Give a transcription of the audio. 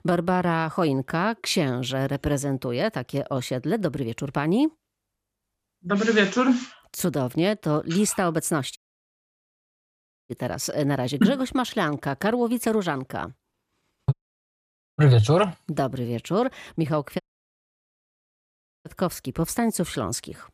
Barbara Choinka, księże reprezentuje takie osiedle. Dobry wieczór pani. Dobry wieczór. Cudownie, to lista obecności teraz. Na razie Grzegorz Maszlanka, Karłowica Różanka. Dobry wieczór. Dobry wieczór. Michał Kwiatkowski, Powstańców Śląskich.